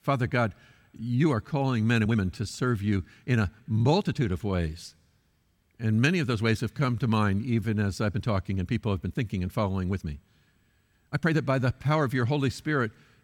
father god you are calling men and women to serve you in a multitude of ways and many of those ways have come to mind even as I've been talking and people have been thinking and following with me. I pray that by the power of your Holy Spirit,